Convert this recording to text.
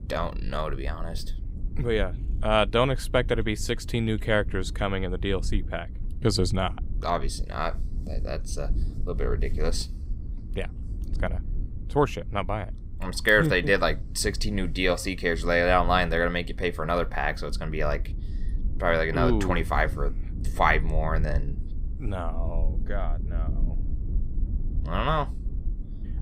Don't know to be honest. But yeah, Uh don't expect there to be sixteen new characters coming in the DLC pack because there's not. Obviously not. That's a little bit ridiculous. Yeah, it's kind of it's horseshit. Not buying it. I'm scared if they did like sixteen new DLC characters laid online, they're gonna make you pay for another pack. So it's gonna be like probably like another Ooh. twenty-five for five more, and then no, God, no. I don't know